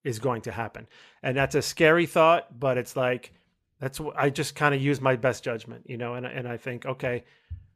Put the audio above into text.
is going to happen. And that's a scary thought, but it's like, that's what I just kind of use my best judgment, you know, and and I think, okay